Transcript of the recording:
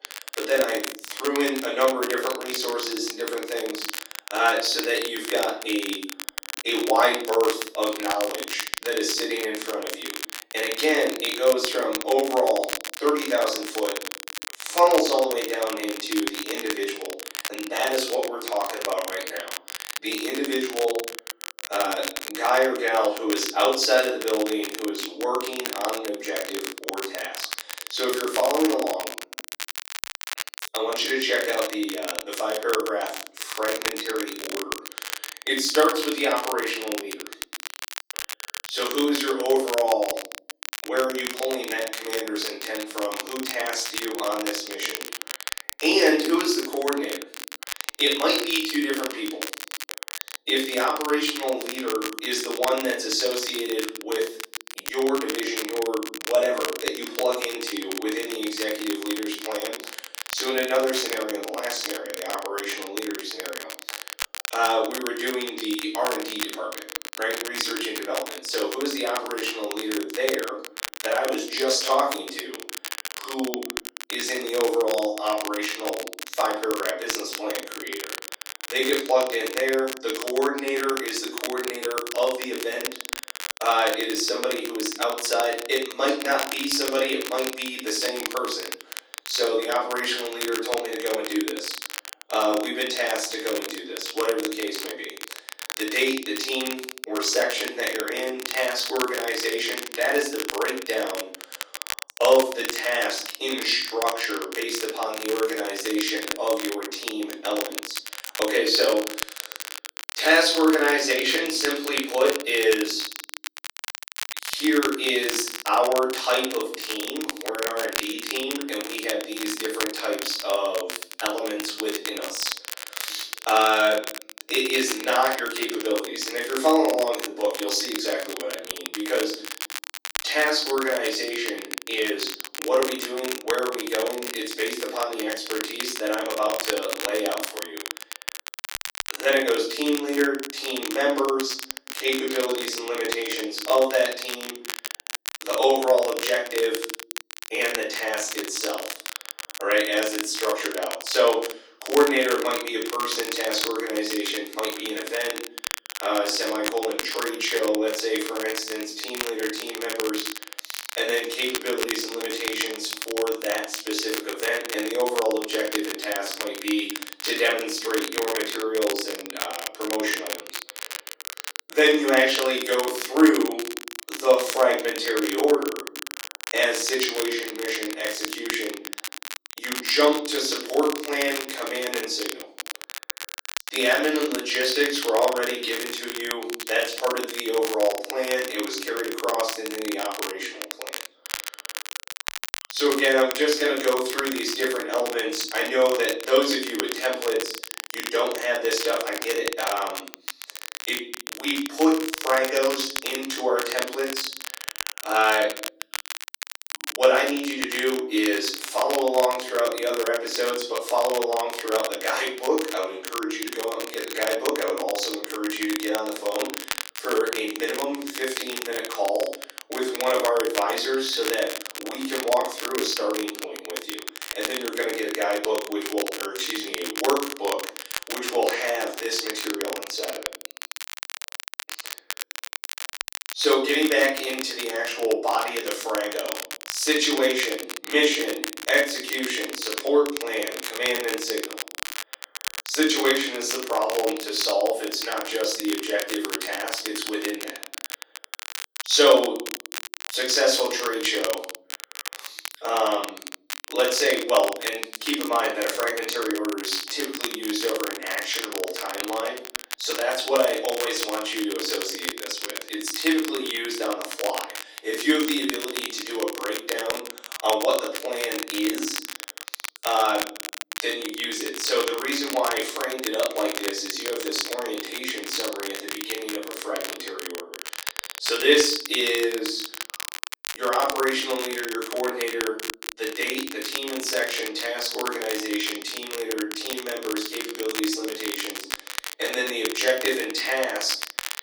But then I threw in a number of different resources and different things, uh, so that you've got a a wide berth of knowledge that is sitting in front of you. And again, it goes from overall thirty thousand foot funnels all the way down into the individual. And that is what we're talking about right now, the individual uh, guy or gal who is outside of the building who is working on an objective or task. So if you're following along, I want you to check out the uh, the five paragraph fragmentary order. It starts with the operational leader. So who is your overall? where are you pulling that commander's intent from? who tasked you on this mission, and who is the coordinator? it might be two different people if the operational leader is the one that's associated with your division your whatever that you plug into within the executive leader's plan so in another scenario in the last scenario the operational leader scenario uh, we were doing the r&d department right research and development so who is the operational leader there that i was just talking to who is in the overall operational five paragraph business plan creator. They get plugged in there. The coordinator is the coordinator of the event. Uh, it is somebody who is outside. It might not be somebody, it might be the same person. So the operational leader told me to go and do this. Uh, we've been tasked to go and do this, whatever the case may be. The date, the team or section that you're in, task organization, that is the breakdown of the task in structure based upon the organization of your team elements okay so task organization simply put is here is our type of team we're an r&d team and we have these different types of elements within us uh, it is not your capabilities and if you're following along in the book you'll see exactly what i mean because Task organization is what are we doing? Where are we going? It's based upon the expertise that I'm about to lay out for you. Then it goes team leader, team members, capabilities and limitations of that team, the overall objective, and the task itself, all right, as it's structured out. So, coordinator might be a person, task organization might be an event. Uh, semicolon trade show, let's say for instance, team leader, team members, and then capabilities and limitations for that specific event. And the overall objective and task might be to demonstrate your materials and uh, promotion items. Then you actually go through the fragmentary order as situation, mission, execution. You jump to support plan, command, and signal the admin and logistics were already given to you that's part of the overall plan it was carried across into the operational plan so again i'm just going to go through these different elements i know that those of you with templates you don't have this stuff i get it um, it we've put fragos into our templates uh what I need you to do is follow along throughout the other episodes, but follow along throughout the guidebook. I would encourage you to go out and get the guidebook. I would also encourage you to get on the phone for a minimum 15 minute call with one of our advisors so that we can walk through a starting point with you. And then you're going to get a guidebook, which will, or excuse me, a workbook, which will have this material inside of it. So getting back into the actual body of the Frago situation mission execution support plan command and signal situation is the problem to solve it's not just the objective or task it's within that so successful trade show um let's say well and keep in mind that a fragmentary order is typically used over an actionable timeline so, that's what I always want you to associate this with. It's typically used on the fly. If you have the ability to do a breakdown on what the plan is, uh, then you use it. So, the reason why I framed it up like this is you have this orientation summary at the beginning of a fragmentary order. So, this is your operational leader, your coordinator, the date, the team and section, task organization, team leader, team members, capabilities, limitations. And then the objective and task